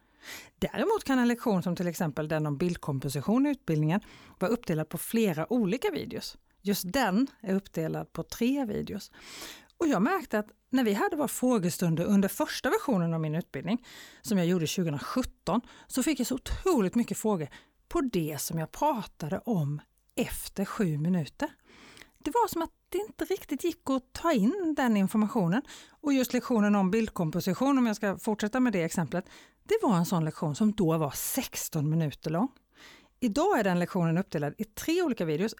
Däremot kan en lektion som till exempel den om bildkomposition i utbildningen vara uppdelad på flera olika videos. Just den är uppdelad på tre videos. Och Jag märkte att när vi hade var frågestunder under första versionen av min utbildning, som jag gjorde 2017, så fick jag så otroligt mycket frågor på det som jag pratade om efter 7 minuter. Det var som att det inte riktigt gick att ta in den informationen. Och just lektionen om bildkomposition, om jag ska fortsätta med det exemplet, det var en sån lektion som då var 16 minuter lång. Idag är den lektionen uppdelad i tre olika videos,